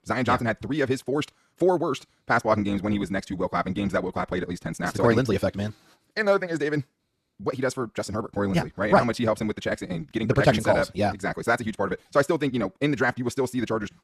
Zion Johnson yeah. had three of his forced four worst pass blocking games when he was next to Will Clapp, and games that Will Clapp played at least ten snaps. It's the so Corey Lindsley effect, man. And the other thing is, David. What he does for Justin Herbert, Corey Lindley, yeah. right? And right. how much he helps him with the checks and getting the protection, protection set up. Yeah, exactly. So that's a huge part of it. So I still think, you know, in the draft, you will still see the Chargers,